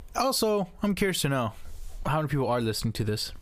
also i'm curious to know how many people are listening to this